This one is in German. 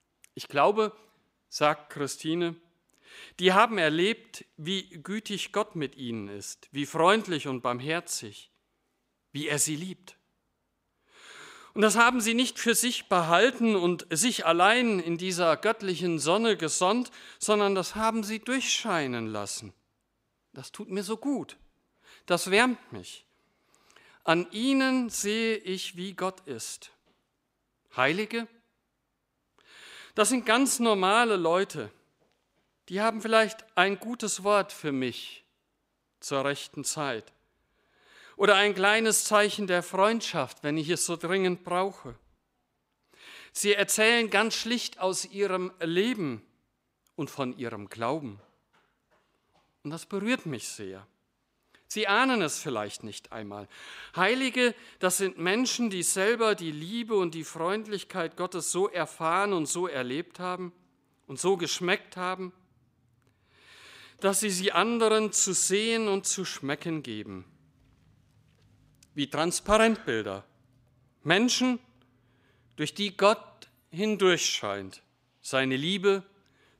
Ich glaube, sagt Christine, die haben erlebt, wie gütig Gott mit ihnen ist, wie freundlich und barmherzig, wie er sie liebt. Und das haben sie nicht für sich behalten und sich allein in dieser göttlichen Sonne gesonnt, sondern das haben sie durchscheinen lassen. Das tut mir so gut. Das wärmt mich. An ihnen sehe ich, wie Gott ist. Heilige, das sind ganz normale Leute. Die haben vielleicht ein gutes Wort für mich zur rechten Zeit. Oder ein kleines Zeichen der Freundschaft, wenn ich es so dringend brauche. Sie erzählen ganz schlicht aus ihrem Leben und von ihrem Glauben. Und das berührt mich sehr. Sie ahnen es vielleicht nicht einmal. Heilige, das sind Menschen, die selber die Liebe und die Freundlichkeit Gottes so erfahren und so erlebt haben und so geschmeckt haben, dass sie sie anderen zu sehen und zu schmecken geben. Wie Transparentbilder. Menschen, durch die Gott hindurch scheint. Seine Liebe,